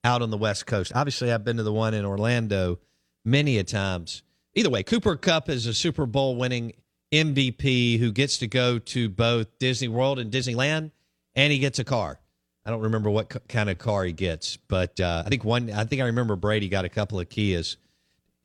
out on the west coast. Obviously, I've been to the one in Orlando many a times. Either way, Cooper Cup is a Super Bowl winning MVP who gets to go to both Disney World and Disneyland, and he gets a car. I don't remember what kind of car he gets, but uh, I think one. I think I remember Brady got a couple of Kias.